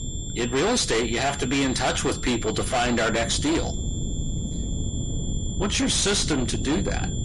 in real estate, you have to be in touch with people to find our next deal. What's your system to do that?